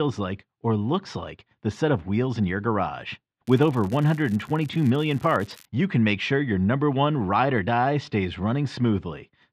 like, or looks like the set of wheels in your garage. With over 122 million parts, you can make sure your number one ride or die stays running smoothly,